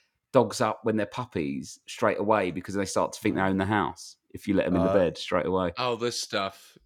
dogs up when they're puppies straight away because they start to think they're in the house if you let them uh, in the bed straight away. Oh, this stuff.